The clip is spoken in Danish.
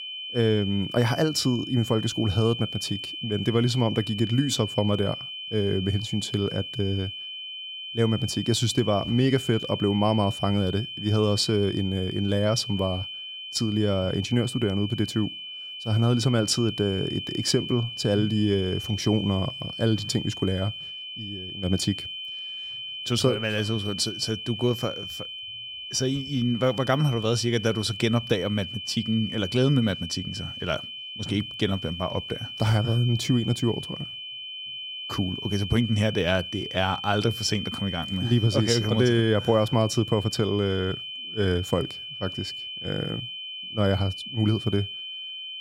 Øhm, og jeg har altid i min folkeskole havde matematik. Men det var ligesom om, der gik et lys op for mig der øh, med hensyn til at øh, lave matematik. Jeg synes, det var mega fedt og blev meget meget fanget af det. Vi havde også øh, en, øh, en lærer, som var tidligere ingeniørstuderende ude på DTU, så han havde ligesom altid et, øh, et eksempel til alle de øh, funktioner og alle de ting, vi skulle lære i, øh, i matematik. To så sku- man, to, so, so, so, du går fra... Så i, i hvor, hvor gammel har du været cirka, da du så genopdager matematikken, eller glæden med matematikken så? Eller måske ikke genopdager, bare opdager? Der har jeg været en 20-21 år, tror jeg. Cool. Okay, så pointen her, det er, at det er aldrig for sent at komme i gang med. Lige præcis. Okay, okay. Og det, jeg bruger også meget tid på at fortælle øh, øh, folk, faktisk, øh, når jeg har mulighed for det.